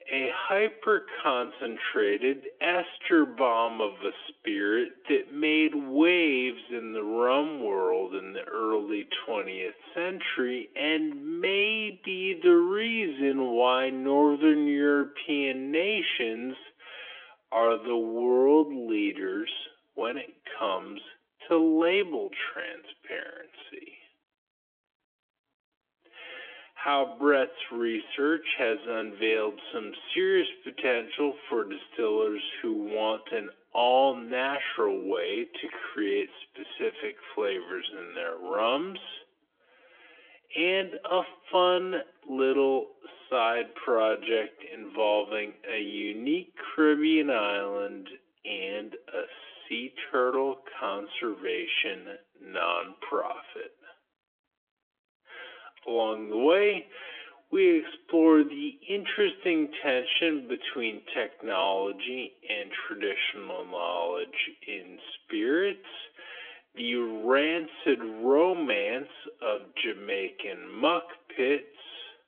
a hyper concentrated ester bomb of a spirit that made waves in the rum world in the early 20th century and may be the reason why Northern European nations are the world leaders when it comes to label transparency. How Brett's research has unveiled some serious potential for distillers who want an all natural way to create specific flavors in their rums. And a fun little side project involving a unique Caribbean island and a sea turtle conservation nonprofit. Along the way, we explore the interesting tension between technology and traditional knowledge in spirits, the rancid romance of Jamaican muck pits,